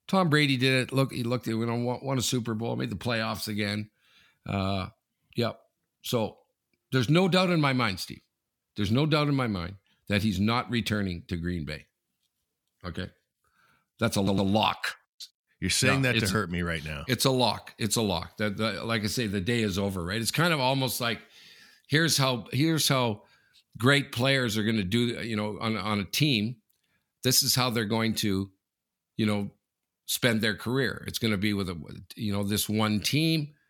Tom Brady did it. Look, he looked at. We don't want a Super Bowl. Made the playoffs again. Uh, Yep. So there's no doubt in my mind, Steve. There's no doubt in my mind that he's not returning to Green Bay. Okay, that's a lock. You're saying yeah, that it's, to hurt me right now. It's a lock. It's a lock. That, that, like I say, the day is over. Right. It's kind of almost like here's how here's how great players are going to do. You know, on on a team. This is how they're going to. You know spend their career it's going to be with a you know this one team